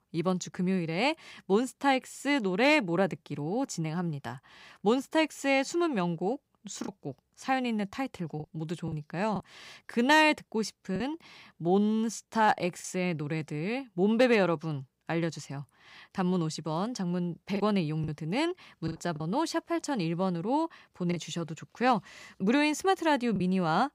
이번 주 금요일에 몬스타엑스 노래 몰아듣기로 진행합니다. 몬스타엑스의 숨은 명곡, 수록곡. 사연 있는 타이틀곡 모두 좋으니까요 그날 듣고 싶은 몬스타엑스의 노래들 몬베베 여러분 알려주세요 단문 50원 장문 100원의 이용료 드는 문자 번호 샵 8001번으로 보내주셔도 좋고요 무료인 스마트 라디오 미니와